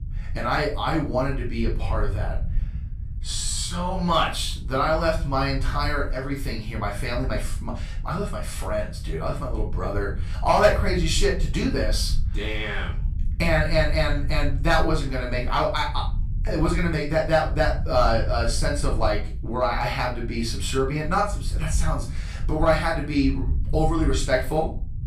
and I, I wanted to be a part of that so much that i left my entire everything here my family my, my i left my friends dude i left my little brother all that crazy shit to do this damn and, and, and, and, that wasn't going to make, I, I, I it wasn't going to make that, that, that uh, uh, sense of like where I, I had to be subservient, not subservient, that sounds, but where I had to be re- overly respectful,